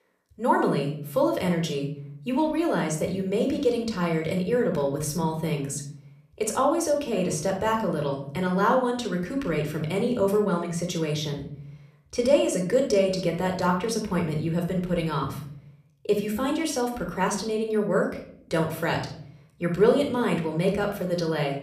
Normally, full of energy, you will realize that you may be getting tired and irritable with small things. It's always okay to step back a little and allow one to recuperate from any overwhelming situation. Today is a good day to get that doctor's appointment you have been putting off. If you find yourself procrastinating your work, don't fret. Your brilliant mind will make up for the delay.